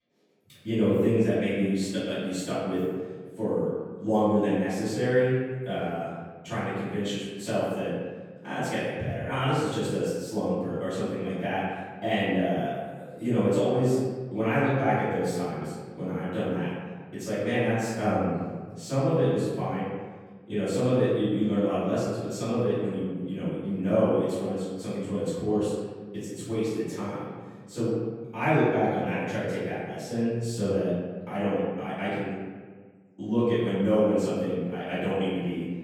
you know, things that maybe you, stu- you stuck with for longer than necessary, uh, trying to convince yourself that, Ah, it's gotta get better. Ah, this is just a slump or, or something like that. And uh you know, it's always when I look back at those times when I've done that, it's like, man, that's um some of it was fine. You know, some of it you you learn a lot of lessons, but some of it when you, you know, you know it's run its something's run its course, it's it's wasted time. So I look back on that and try to take that lesson so that I don't I, I can look at when know when something I, I don't need to be.